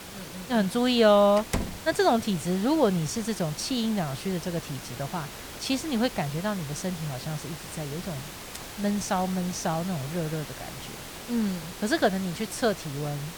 嗯,嗯，要很注意哦。那这种体质，如果你是这种气阴两虚的这个体质的话，其实你会感觉到你的身体好像是一直在有一种闷烧闷烧那种热热的感觉，嗯，可是可能你去测体温